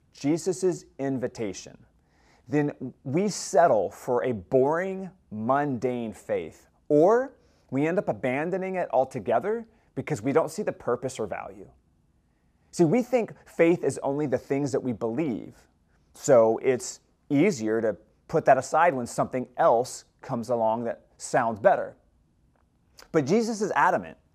Jesus' invitation, then we settle for a boring, mundane faith, or we end up abandoning it altogether because we don't see the purpose or value. See, we think faith is only the things that we believe, so it's easier to put that aside when something else comes along that. Sounds better. But Jesus is adamant